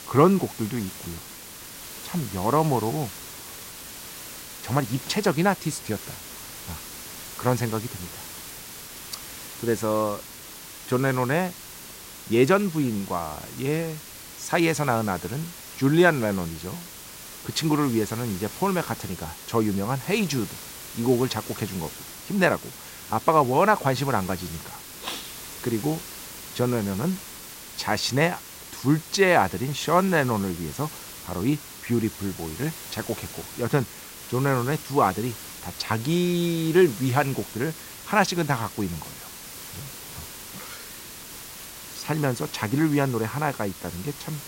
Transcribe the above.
그런 곡들도 있고요. 참 여러모로 정말 입체적인 아티스트였다. 아, 그런 생각이 듭니다. 그래서 존 레논의 예전 부인과의 사이에서 낳은 아들은 줄리안 레논이죠. 그 친구를 위해서는 이제 폴 매카트니가 저 유명한 헤이 hey 주드 이 곡을 작곡해 준 거고. 힘내라고. 아빠가 워낙 관심을 안 가지니까. 그리고 존 레논은 자신의 둘째 아들인 션 레논을 위해서 바로 이 뷰티풀 보이를 작곡했고. 여튼 존 레논의 두 아들이 다 자기를 위한 곡들을 하나씩은 다 갖고 있는 거예요. 그죠? 살면서 자기를 위한 노래 하나가 있다는 게참